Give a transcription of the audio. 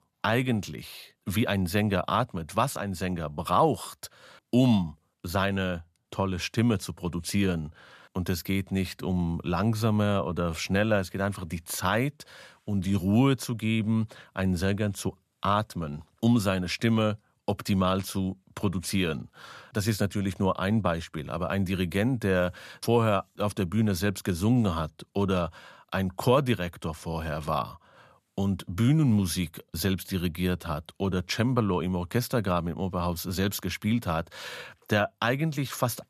eigentlich, wie ein Sänger atmet, was ein Sänger braucht, um seine tolle Stimme zu produzieren und es geht nicht um langsamer oder schneller es geht einfach um die Zeit und die Ruhe zu geben einen sehr gern zu atmen um seine Stimme optimal zu produzieren das ist natürlich nur ein Beispiel aber ein Dirigent der vorher auf der Bühne selbst gesungen hat oder ein Chordirektor vorher war und Bühnenmusik selbst dirigiert hat oder Cembalo im Orchestergraben im Opernhaus selbst gespielt hat, der eigentlich fast